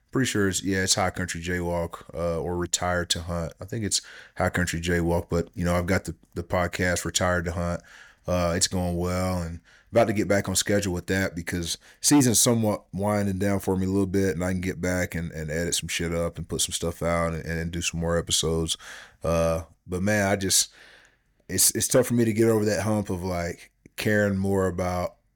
Pretty sure it's yeah, it's High Country Jaywalk, uh or retired to hunt. I think it's High Country Jaywalk, but you know, I've got the the podcast retired to hunt. Uh it's going well and about to get back on schedule with that because season's somewhat winding down for me a little bit and I can get back and, and edit some shit up and put some stuff out and, and do some more episodes. Uh, but man, I just, it's it's tough for me to get over that hump of like caring more about